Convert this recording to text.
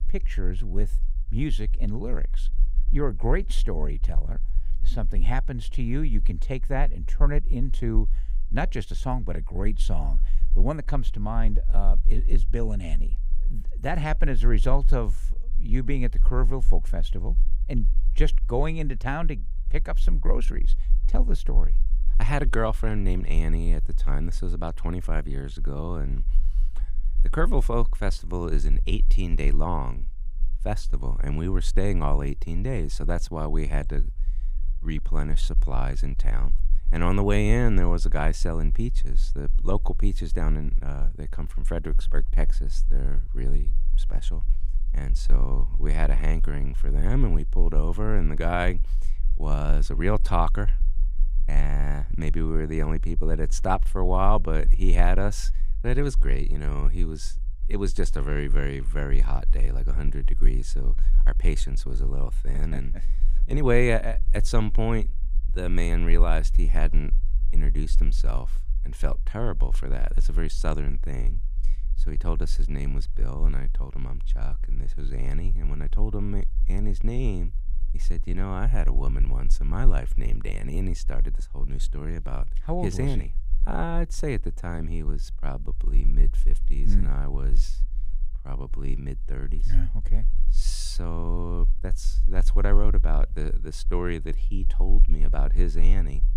pictures with music and lyrics. You're a great storyteller. If something happens to you. you can take that and turn it into not just a song but a great song. The one that comes to mind uh, is, is Bill and Annie. That happened as a result of you being at the Kerrville Folk Festival and just going into town to pick up some groceries. Tell the story. I had a girlfriend named Annie at the time. This was about 25 years ago. And the Kerrville Folk Festival is an 18 day long festival. And we were staying all 18 days. So that's why we had to replenish supplies in town. And on the way in, there was a guy selling peaches. The local peaches down in, uh, they come from Fredericksburg, Texas. They're really special. And so we had a hankering for them and we pulled over and the guy was a real talker. And uh, maybe we were the only people that had stopped for a while, but he had us. But it was great. You know, he was, it was just a very, very, very hot day, like 100 degrees. So our patience was a little thin. And anyway, at, at some point, the man realized he hadn't introduced himself and felt terrible for that. That's a very southern thing. So he told us his name was Bill, and I told him I'm Chuck, and this was Annie. And when I told him Annie's name, he said, You know, I had a woman once in my life named Annie. And he started this whole new story about how old his was Annie. She? I'd say at the time he was probably mid 50s, mm. and I was probably mid 30s. Yeah, okay so that's that's what I wrote about the, the story that he told me about his Annie